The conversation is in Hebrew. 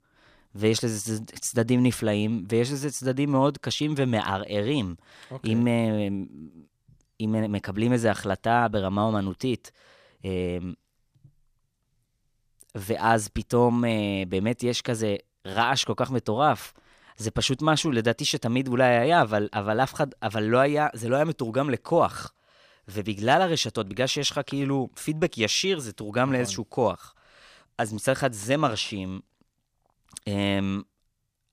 ויש לזה צדדים נפלאים, ויש לזה צדדים מאוד קשים ומערערים. Okay. אם, אם מקבלים איזו החלטה ברמה אומנותית, ואז פתאום באמת יש כזה רעש כל כך מטורף, זה פשוט משהו לדעתי שתמיד אולי היה, אבל, אבל, אף אחד, אבל לא היה, זה לא היה מתורגם לכוח. ובגלל הרשתות, בגלל שיש לך כאילו פידבק ישיר, זה תורגם נכון. לאיזשהו כוח. אז מצד אחד, זה מרשים.